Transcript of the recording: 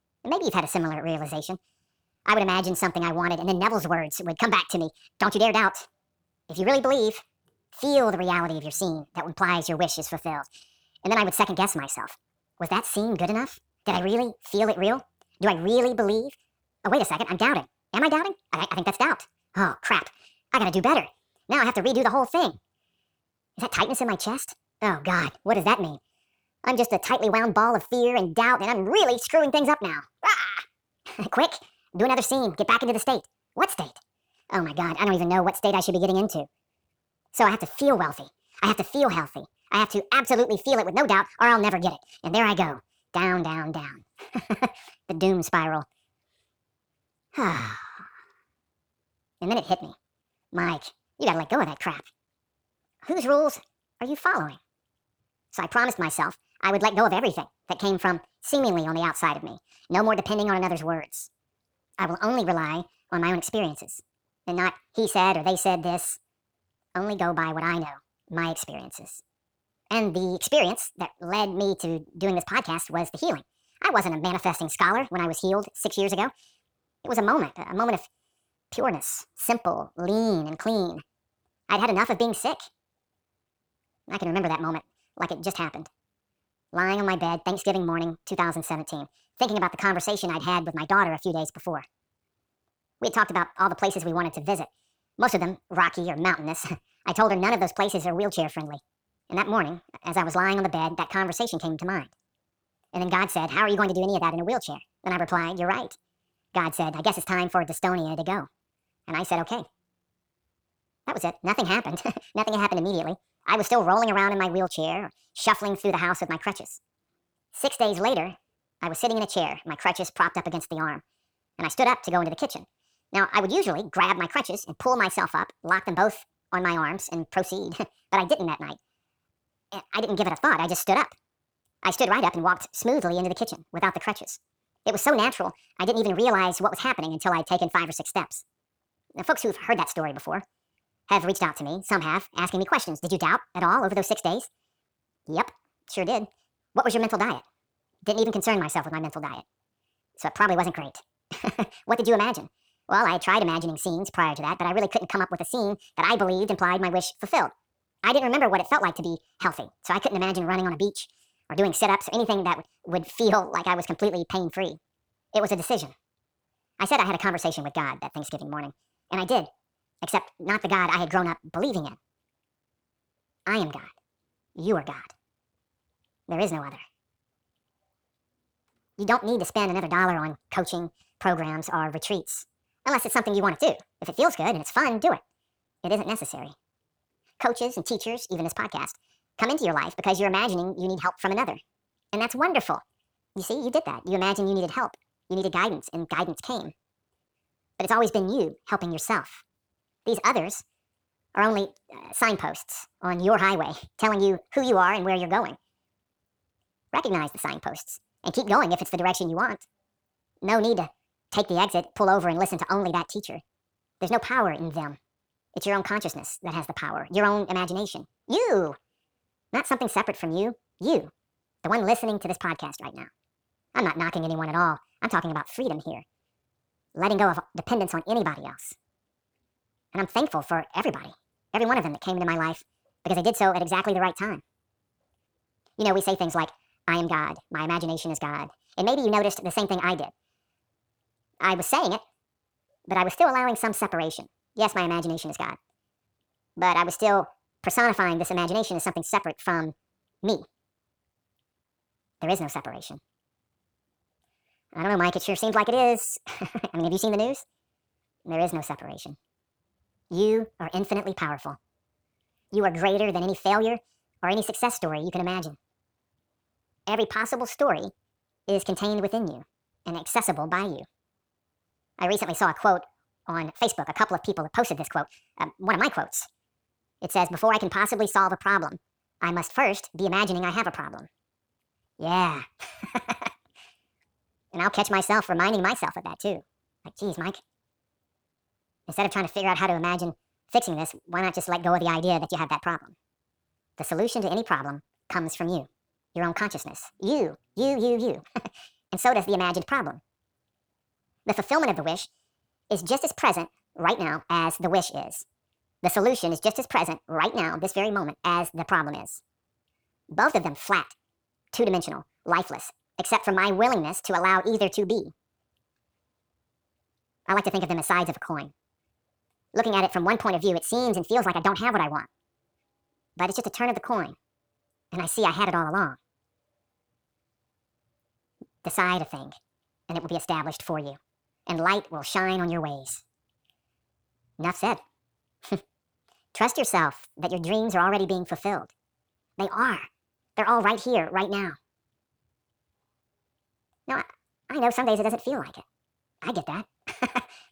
And maybe you've had a similar realization. I would imagine something I wanted, and then Neville's words would come back to me Don't you dare doubt. If you really believe, feel the reality of your scene that implies your wish is fulfilled. And then I would second guess myself Was that scene good enough? did i really feel it real do i really believe oh wait a second i'm doubting am i doubting I, th- I think that's doubt oh crap i gotta do better now i have to redo the whole thing is that tightness in my chest oh god what does that mean i'm just a tightly wound ball of fear and doubt and i'm really screwing things up now ah quick do another scene get back into the state what state? Oh my God, I don't even know what state I should be getting into. So I have to feel wealthy. I have to feel healthy. I have to absolutely feel it with no doubt, or I'll never get it. And there I go down, down, down. the doom spiral. and then it hit me Mike, you got to let go of that crap. Whose rules are you following? So I promised myself I would let go of everything that came from seemingly on the outside of me, no more depending on another's words. I will only rely on my own experiences and not, he said or they said this. Only go by what I know, my experiences. And the experience that led me to doing this podcast was the healing. I wasn't a manifesting scholar when I was healed six years ago. It was a moment, a moment of pureness, simple, lean, and clean. I'd had enough of being sick. I can remember that moment like it just happened, lying on my bed, Thanksgiving morning, 2017. Thinking about the conversation I'd had with my daughter a few days before. We had talked about all the places we wanted to visit, most of them rocky or mountainous. I told her none of those places are wheelchair friendly. And that morning, as I was lying on the bed, that conversation came to mind. And then God said, How are you going to do any of that in a wheelchair? Then I replied, You're right. God said, I guess it's time for dystonia to go. And I said, okay. That was it. Nothing happened. Nothing happened immediately. I was still rolling around in my wheelchair or shuffling through the house with my crutches. Six days later, I was sitting in a chair, my crutches propped up against the arm, and I stood up to go into the kitchen. Now, I would usually grab my crutches and pull myself up, lock them both on my arms, and proceed, but I didn't that night. I didn't give it a thought. I just stood up. I stood right up and walked smoothly into the kitchen without the crutches. It was so natural, I didn't even realize what was happening until I'd taken five or six steps. Now, folks who've heard that story before have reached out to me. Some have, asking me questions Did you doubt at all over those six days? Yep, sure did. What was your mental diet? Didn't even concern myself with my mental diet. So, it probably wasn't great. what did you imagine? Well, I had tried imagining scenes prior to that, but I really couldn't come up with a scene that I believed implied my wish fulfilled. I didn't remember what it felt like to be healthy. So, I couldn't imagine running on a beach or doing sit ups or anything that would feel like I was completely pain free. It was a decision. I said I had a conversation with God that Thanksgiving morning, and I did. Except not the God I had grown up believing in. I am God. You are God. There is no other. You don't need to spend another dollar on coaching programs or retreats unless it's something you want to do. If it feels good and it's fun, do it. It isn't necessary. Coaches and teachers, even this podcast, Come into your life because you're imagining you need help from another. And that's wonderful. You see, you did that. You imagined you needed help, you needed guidance, and guidance came. But it's always been you helping yourself. These others are only uh, signposts on your highway telling you who you are and where you're going. Recognize the signposts. And keep going if it's the direction you want. No need to take the exit, pull over, and listen to only that teacher. There's no power in them. It's your own consciousness that has the power, your own imagination. You, not something separate from you, you, the one listening to this podcast right now. I'm not knocking anyone at all, I'm talking about freedom here. Letting go of dependence on anybody else. And I'm thankful for everybody, every one of them that came into my life because they did so at exactly the right time. You know, we say things like, I am God, my imagination is God. And maybe you noticed the same thing I did. I was saying it, but I was still allowing some separation. Yes, my imagination is God. But I was still personifying this imagination as something separate from me. There is no separation. I don't know, Mike, it sure seems like it is. I mean, have you seen the news? There is no separation. You are infinitely powerful, you are greater than any failure or any success story you can imagine. Every possible story is contained within you and accessible by you. I recently saw a quote on Facebook. A couple of people have posted this quote, uh, one of my quotes. It says, Before I can possibly solve a problem, I must first be imagining I have a problem. Yeah. and I'll catch myself reminding myself of that too. Like, geez, Mike. Instead of trying to figure out how to imagine fixing this, why not just let go of the idea that you have that problem? The solution to any problem comes from you, your own consciousness. You, you, you, you. and so does the imagined problem. The fulfillment of the wish is just as present right now as the wish is. The solution is just as present right now, this very moment, as the problem is. Both of them flat, two dimensional, lifeless, except for my willingness to allow either to be. I like to think of them as sides of a coin. Looking at it from one point of view, it seems and feels like I don't have what I want, but it's just a turn of the coin. And I see I had it all along. Decide a thing, and it will be established for you. And light will shine on your ways. Enough said. Trust yourself that your dreams are already being fulfilled. They are. They're all right here, right now. Now. I- I know some days it doesn't feel like it. I get that.